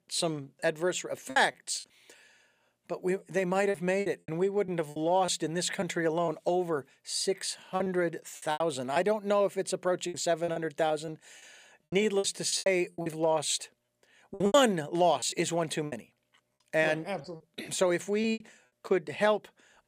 some adverse effects. But we, they might have made it, and we wouldn't have lost in this country alone over 600,000. I don't know if it's approaching 700,000. Needless to say, we've lost. One loss is one too many. And yeah, absolutely. So if we could help